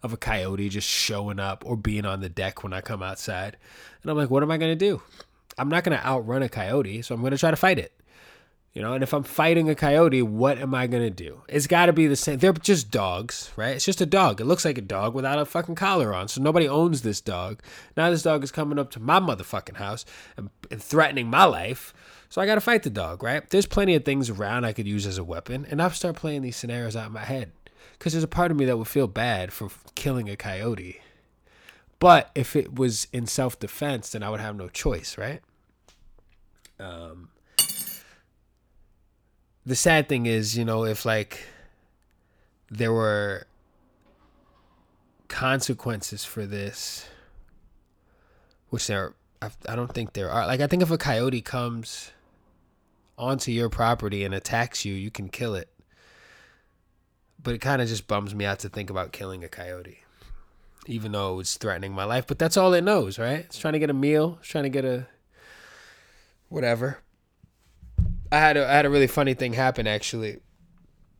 of a coyote just showing up or being on the deck when i come outside and i'm like what am i going to do i'm not going to outrun a coyote so i'm going to try to fight it you know, and if I'm fighting a coyote, what am I gonna do? It's got to be the same. They're just dogs, right? It's just a dog. It looks like a dog without a fucking collar on. So nobody owns this dog. Now this dog is coming up to my motherfucking house and, and threatening my life. So I gotta fight the dog, right? There's plenty of things around I could use as a weapon, and I have start playing these scenarios out in my head because there's a part of me that would feel bad for f- killing a coyote, but if it was in self-defense, then I would have no choice, right? Um the sad thing is you know if like there were consequences for this which there are, i don't think there are like i think if a coyote comes onto your property and attacks you you can kill it but it kind of just bums me out to think about killing a coyote even though it's threatening my life but that's all it knows right it's trying to get a meal it's trying to get a whatever I had a I had a really funny thing happen actually.